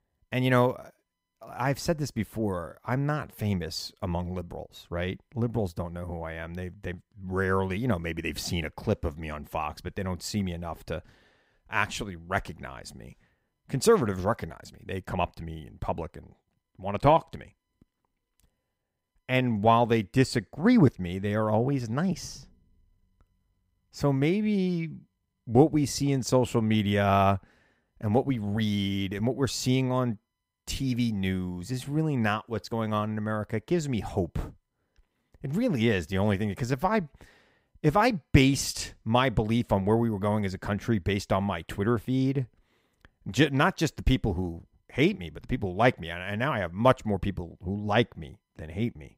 and you know, I've said this before. I'm not famous among liberals, right? Liberals don't know who I am. They they rarely, you know, maybe they've seen a clip of me on Fox, but they don't see me enough to actually recognize me. Conservatives recognize me. They come up to me in public and want to talk to me. And while they disagree with me, they are always nice. So maybe what we see in social media and what we read and what we're seeing on TV news is really not what's going on in America. It gives me hope. It really is the only thing because if I if I based my belief on where we were going as a country based on my Twitter feed, not just the people who hate me, but the people who like me. And now I have much more people who like me than hate me